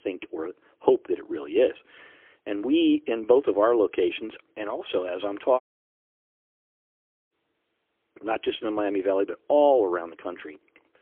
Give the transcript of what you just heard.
think or hope that it really is. And we, in both of our locations, and also as I'm talking not just in the Miami Valley, but all around the country